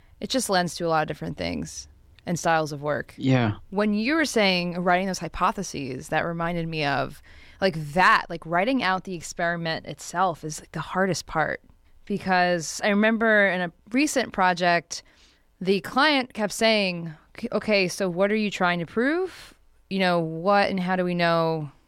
It just lends to a lot of different things and styles of work. Yeah. When you were saying writing those hypotheses, that reminded me of like that, like writing out the experiment itself is like the hardest part. Because I remember in a recent project, the client kept saying, Okay, so what are you trying to prove? You know, what and how do we know